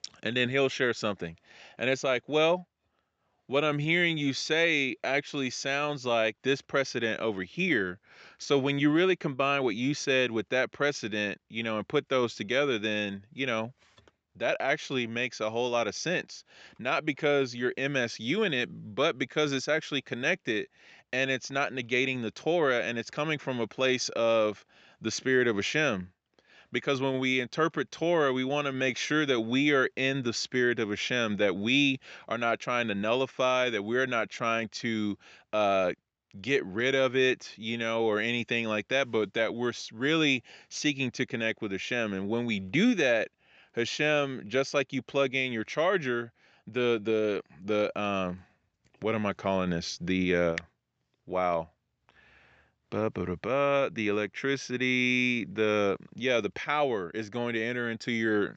And then he'll share something. And it's like, well... What I'm hearing you say actually sounds like this precedent over here. So, when you really combine what you said with that precedent, you know, and put those together, then, you know, that actually makes a whole lot of sense. Not because you're MSU in it, but because it's actually connected and it's not negating the Torah and it's coming from a place of the spirit of Hashem. Because when we interpret Torah, we want to make sure that we are in the spirit of Hashem, that we are not trying to nullify, that we are not trying to uh, get rid of it, you know, or anything like that, but that we're really seeking to connect with Hashem. And when we do that, Hashem, just like you plug in your charger the the the um, what am I calling this the uh wow. Ba, ba, da, ba, the electricity the yeah the power is going to enter into your